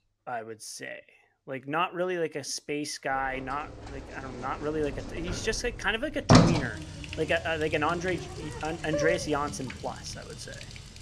i would say like not really like a space guy, not like I don't know. not really like a t- he's just like kind of like a tweener, like a, a like an Andre Andreas Janssen plus I would say.